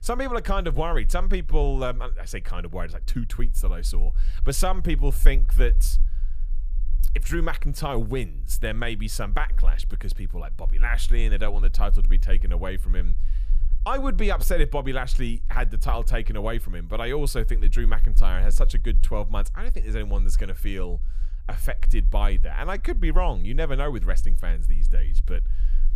Some people are kind of worried. Some people um, I say kind of worried. It's like two tweets that I saw. But some people think that if Drew McIntyre wins, there may be some backlash because people like Bobby Lashley and they don't want the title to be taken away from him. I would be upset if Bobby Lashley had the title taken away from him, but I also think that Drew McIntyre has such a good 12 months. I don't think there's anyone that's going to feel affected by that and i could be wrong you never know with wrestling fans these days but